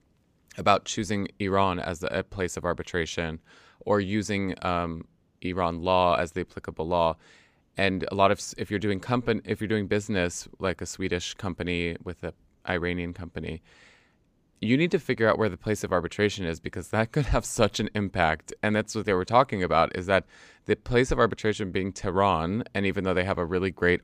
about choosing Iran as a place of arbitration or using um, Iran law as the applicable law. And a lot of, if you're doing comp- if you're doing business like a Swedish company with an Iranian company, you need to figure out where the place of arbitration is because that could have such an impact. And that's what they were talking about: is that. The place of arbitration being Tehran, and even though they have a really great